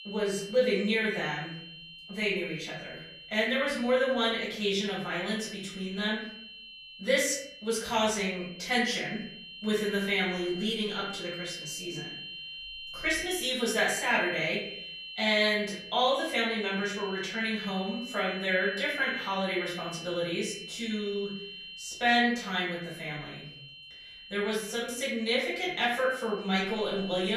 was living near them. They knew each other. And there was more than one occasion of violence between them. This was causing tension. Within the family leading up to the Christmas season. Christmas Eve was that Saturday, and all the family members were returning home from their different holiday responsibilities to spend time with the family. There was some significant effort for Michael and